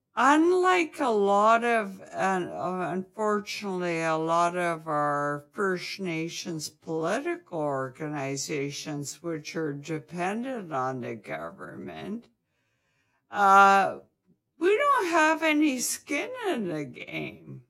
Unlike a lot of, unfortunately, a lot of our First Nations political organizations, which are dependent on the government, uh, we don't have any skin in the game.